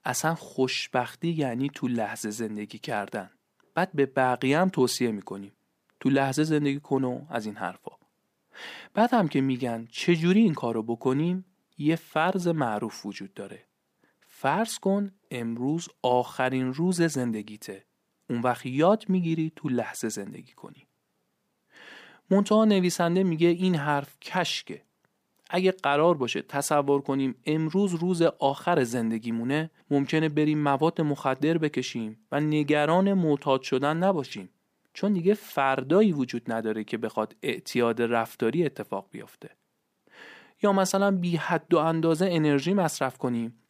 اصلا خوشبختی یعنی تو لحظه زندگی کردن. بعد به بقیه هم توصیه میکنیم. تو لحظه زندگی کن از این حرفا. بعد هم که میگن چجوری این کار رو بکنیم یه فرض معروف وجود داره فرض کن امروز آخرین روز زندگیته اون وقت یاد میگیری تو لحظه زندگی کنی منطقه نویسنده میگه این حرف کشکه اگه قرار باشه تصور کنیم امروز روز آخر زندگیمونه ممکنه بریم مواد مخدر بکشیم و نگران معتاد شدن نباشیم چون دیگه فردایی وجود نداره که بخواد اعتیاد رفتاری اتفاق بیفته یا مثلا بی حد و اندازه انرژی مصرف کنیم